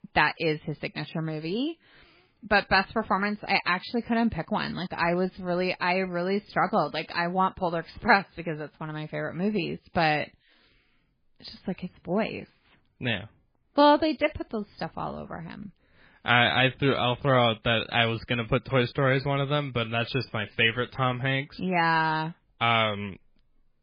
that is his signature movie, but best performance. I actually couldn't pick one. Like I was really, I really struggled. Like I want Polar Express because it's one of my favorite movies, but just like his voice yeah well they did put those stuff all over him I, I threw i'll throw out that i was gonna put toy story as one of them but that's just my favorite tom hanks yeah um